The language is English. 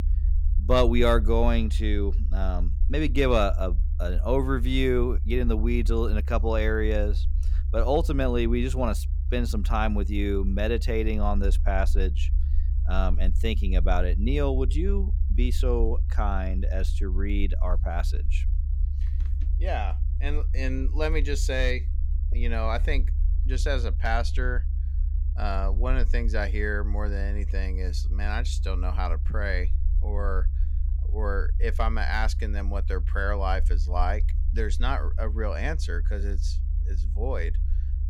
But we are going to um, maybe give a, a an overview, get in the weeds in a couple areas, but ultimately we just want to. Spend some time with you meditating on this passage um, and thinking about it neil would you be so kind as to read our passage yeah and and let me just say you know i think just as a pastor uh, one of the things i hear more than anything is man i just don't know how to pray or or if i'm asking them what their prayer life is like there's not a real answer because it's it's void